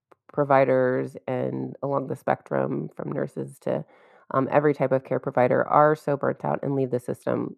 Providers and along the spectrum from nurses to um, every type of care provider are so burnt out and leave the system.